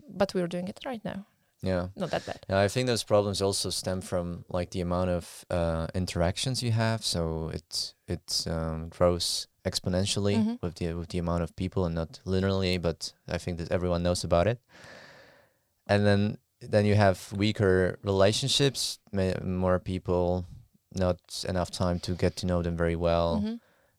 but we're doing it right now. Yeah, not that bad. Yeah, I think those problems also stem from like the amount of uh, interactions you have. So it, it um, grows exponentially mm-hmm. with the with the amount of people, and not literally, but I think that everyone knows about it. And then then you have weaker relationships, ma- more people not enough time to get to know them very well. Mm-hmm.